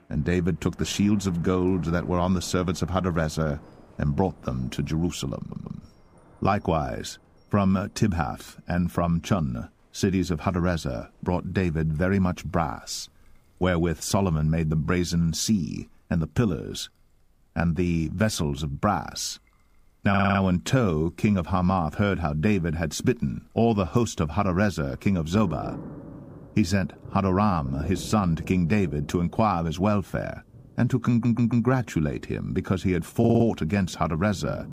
And David took the shields of gold that were on the servants of Hadarezer and brought them to Jerusalem. Likewise from Tibhath and from Chun cities of Hadarezer brought David very much brass, wherewith Solomon made the brazen sea, and the pillars, and the vessels of brass. Now when Toh king of Hamath heard how David had smitten all the host of Hadarezer king of Zobah, he sent Hadaram his son to King David to inquire of his welfare, and to congratulate him because he had fought against Hadarezer